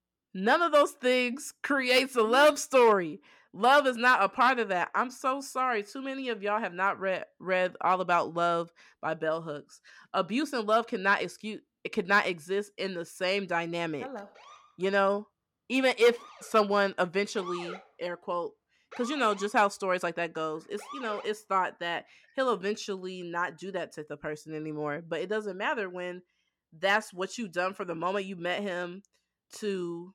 None of those things creates a love story. Love is not a part of that. I'm so sorry. Too many of y'all have not read read All About Love by Bell Hooks. Abuse and love cannot excuse. It could not exist in the same dynamic Hello. you know even if someone eventually air quote because you know just how stories like that goes it's you know it's thought that he'll eventually not do that to the person anymore but it doesn't matter when that's what you've done from the moment you met him to